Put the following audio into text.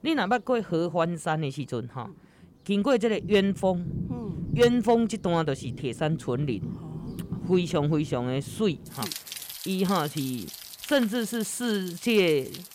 、啊嗯，你若捌过合欢山的时阵哈、啊嗯，经过这个冤风。嗯，元丰这段都是铁山纯林、哦，非常非常的水哈。伊、嗯、是甚至是世界